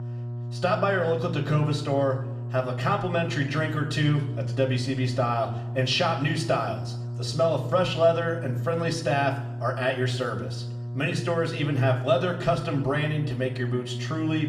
Stop by your local Tecova store, have a complimentary drink or two, that's WCB style, and shop new styles. The smell of fresh leather and friendly staff are at your service. Many stores even have leather custom branding to make your boots truly